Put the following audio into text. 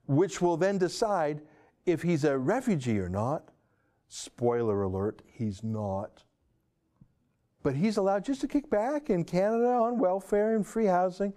which will then decide if he's a refugee or not. Spoiler alert, he's not. But he's allowed just to kick back in Canada on welfare and free housing,